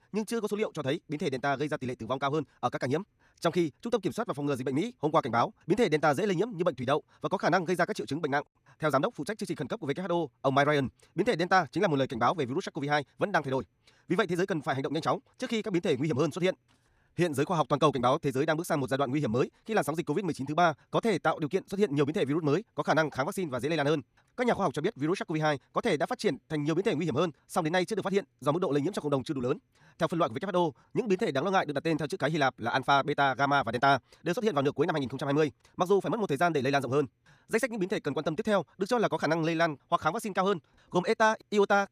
nhưng chưa có số liệu cho thấy biến thể Delta gây ra tỷ lệ tử vong cao hơn ở các ca nhiễm. Trong khi, Trung tâm Kiểm soát và Phòng ngừa Dịch bệnh Mỹ hôm qua cảnh báo biến thể Delta dễ lây nhiễm như bệnh thủy đậu và có khả năng gây ra các triệu chứng bệnh nặng. Theo Giám đốc phụ trách chương trình khẩn cấp của WHO, ông Mike Ryan, biến thể Delta chính là một lời cảnh báo về virus SARS-CoV-2 vẫn đang thay đổi. Vì vậy, thế giới cần phải hành động nhanh chóng trước khi các biến thể nguy hiểm hơn xuất hiện. Hiện giới khoa học toàn cầu cảnh báo thế giới đang bước sang một giai đoạn nguy hiểm mới khi làn sóng dịch COVID-19 thứ ba có thể tạo điều kiện xuất hiện nhiều biến thể virus mới có khả năng kháng vaccine và dễ lây lan hơn. Các nhà khoa học cho biết virus SARS-CoV-2 có thể đã phát triển thành nhiều biến thể nguy hiểm hơn song đến nay chưa được phát hiện do mức độ lây nhiễm trong cộng đồng chưa đủ lớn. Theo phân loại của WHO, những biến thể đáng lo ngại được đặt tên theo chữ cái Hy Lạp là Alpha, Beta, Gamma và Delta đều xuất hiện vào nửa cuối năm 2020, mặc dù phải mất một thời gian để lây lan rộng hơn. Danh sách những biến thể cần quan tâm tiếp theo được cho là có khả năng lây lan hoặc kháng vaccine cao hơn, gồm Eta, Iota,